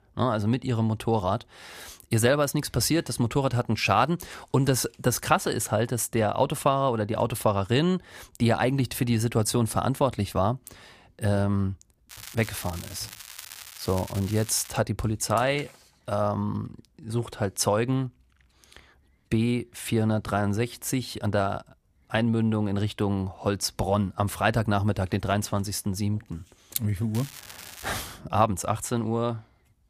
ne? also mit ihrem Motorrad. Ihr selber ist nichts passiert, das Motorrad hat einen Schaden. Und das, das Krasse ist halt, dass der Autofahrer oder die Autofahrerin, die ja eigentlich für die Situation verantwortlich war, ähm, weggefahren ist. So, und jetzt hat die Polizei, ähm, sucht halt Zeugen, B463 an der... Einmündung in Richtung Holzbronn am Freitagnachmittag, den 23.07. Wie viel Uhr? Abends, 18.55 Uhr.